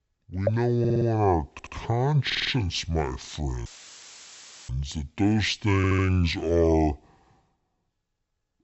we know in our conscience my friends that those things are